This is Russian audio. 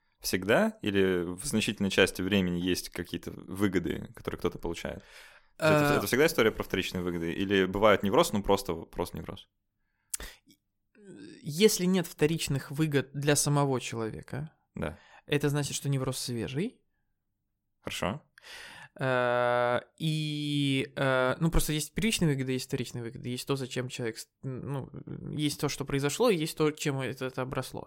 всегда, или в значительной части времени есть какие-то выгоды, которые кто-то получает. А... Это, это всегда история про вторичные выгоды? Или бывает невроз, ну просто просто невроз? Если нет вторичных выгод для самого человека, да. это значит, что невроз свежий. Хорошо. И, ну, просто есть первичные выгоды, есть вторичные выгоды, есть то, зачем человек, ну, есть то, что произошло, и есть то, чем это, это обросло.